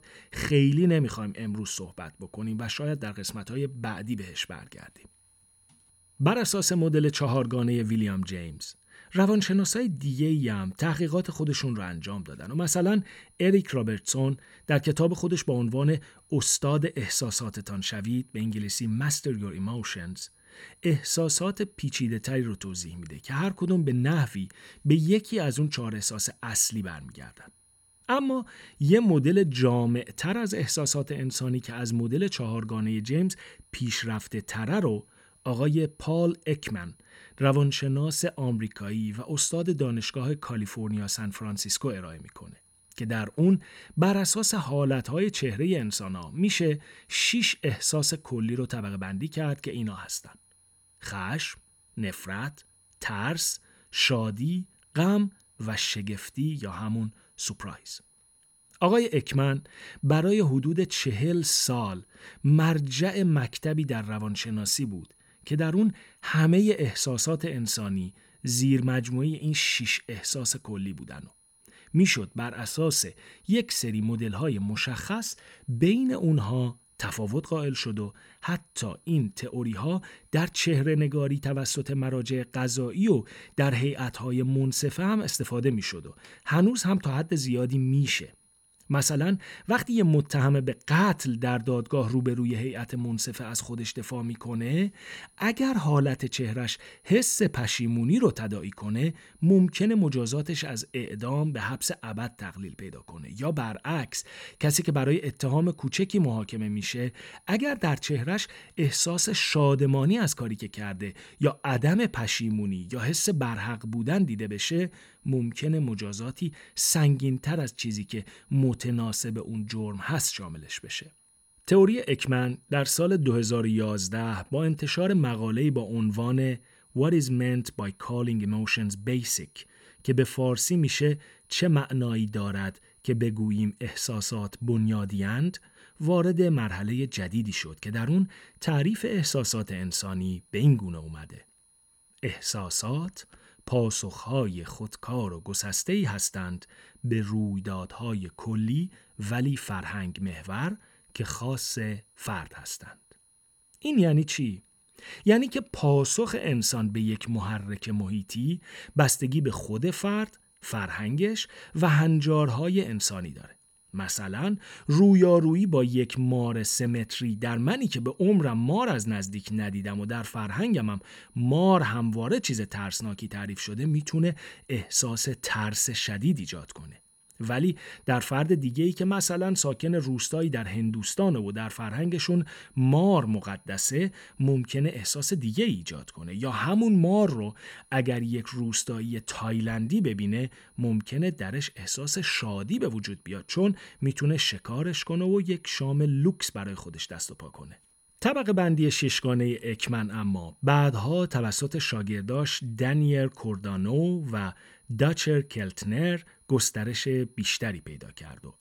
خیلی نمیخوایم امروز صحبت بکنیم و شاید در قسمت بعدی بهش برگردیم. بر اساس مدل چهارگانه ی ویلیام جیمز روانشناس های دیگه هم تحقیقات خودشون رو انجام دادن و مثلا اریک رابرتسون در کتاب خودش با عنوان استاد احساساتتان شوید به انگلیسی Master Your Emotions احساسات پیچیده تری رو توضیح میده که هر کدوم به نحوی به یکی از اون چهار احساس اصلی برمیگردن اما یه مدل جامع تر از احساسات انسانی که از مدل چهارگانه جیمز پیشرفته تره رو آقای پال اکمن روانشناس آمریکایی و استاد دانشگاه کالیفرنیا سان فرانسیسکو ارائه میکنه که در اون بر اساس حالتهای چهره انسان ها میشه شش احساس کلی رو طبقه بندی کرد که اینا هستن خشم، نفرت، ترس، شادی، غم و شگفتی یا همون سپرایز آقای اکمن برای حدود چهل سال مرجع مکتبی در روانشناسی بود که در اون همه احساسات انسانی زیر مجموعی این شش احساس کلی بودن و میشد بر اساس یک سری مدل های مشخص بین اونها تفاوت قائل شد و حتی این تئوری ها در چهره نگاری توسط مراجع قضایی و در هیئت‌های های منصفه هم استفاده میشد و هنوز هم تا حد زیادی میشه مثلا وقتی یه متهم به قتل در دادگاه روبروی هیئت منصفه از خودش دفاع میکنه اگر حالت چهرش حس پشیمونی رو تداعی کنه ممکنه مجازاتش از اعدام به حبس ابد تقلیل پیدا کنه یا برعکس کسی که برای اتهام کوچکی محاکمه میشه اگر در چهرش احساس شادمانی از کاری که کرده یا عدم پشیمونی یا حس برحق بودن دیده بشه ممکن مجازاتی سنگین تر از چیزی که متناسب اون جرم هست شاملش بشه. تئوری اکمن در سال 2011 با انتشار مقاله‌ای با عنوان What is meant by calling emotions basic که به فارسی میشه چه معنایی دارد که بگوییم احساسات بنیادیند وارد مرحله جدیدی شد که در اون تعریف احساسات انسانی به این گونه اومده. احساسات پاسخهای خودکار و گسسته ای هستند به رویدادهای کلی ولی فرهنگ محور که خاص فرد هستند. این یعنی چی؟ یعنی که پاسخ انسان به یک محرک محیطی بستگی به خود فرد، فرهنگش و هنجارهای انسانی داره. مثلا رویارویی با یک مار سمتری در منی که به عمرم مار از نزدیک ندیدم و در فرهنگم هم مار همواره چیز ترسناکی تعریف شده میتونه احساس ترس شدید ایجاد کنه. ولی در فرد دیگه ای که مثلا ساکن روستایی در هندوستان و در فرهنگشون مار مقدسه ممکنه احساس دیگه ایجاد کنه یا همون مار رو اگر یک روستایی تایلندی ببینه ممکنه درش احساس شادی به وجود بیاد چون میتونه شکارش کنه و یک شام لوکس برای خودش دست و پا کنه طبق بندی ششگانه اکمن اما بعدها توسط شاگرداش دانیل کوردانو و داچر کلتنر گسترش بیشتری پیدا کرد و